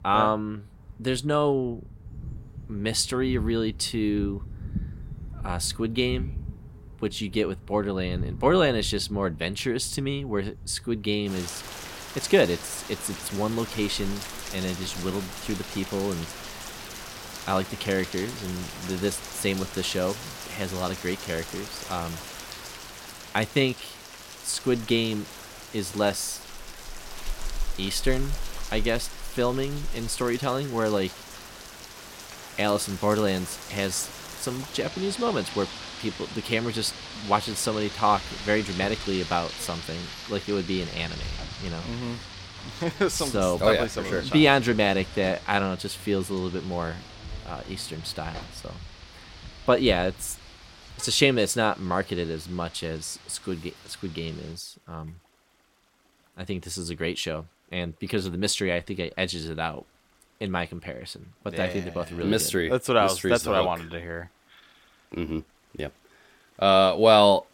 yeah. There's no mystery really to uh, Squid Game, which you get with Borderland. And Borderland is just more adventurous to me. Where Squid Game is, it's good. It's it's it's one location, and it just whittled through the people. And I like the characters, and the, this same with the show it has a lot of great characters. Um, I think Squid Game is less Eastern, I guess, filming and storytelling where like Alice in Borderlands has some Japanese moments where people, the camera just watches somebody talk very dramatically about something like it would be an anime, you know, mm-hmm. some, so oh yeah, sure. beyond dramatic that I don't know, it just feels a little bit more, uh, Eastern style. So, but yeah, it's, it's a shame that it's not marketed as much as Squid Game, Squid Game is, um, I think this is a great show, and because of the mystery, I think it edges it out in my comparison. But yeah, I think they're both really mystery. Good. That's what mystery I was, That's like. what I wanted to hear. Mm-hmm. Yeah. Uh, well,